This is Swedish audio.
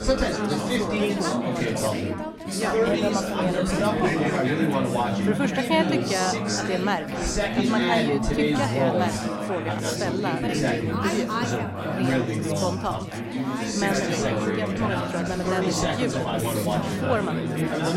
att man får frågor på om man är gravid. Ja. Eller om man planerar att skaffa barn. Mm. För det första kan jag tycka att det är en märklig fråga att ställa under en intervju rent spontant. Mm. Men det är ju ganska många som tror att nej, men den är förbjuden den frågan, det får man inte ställa.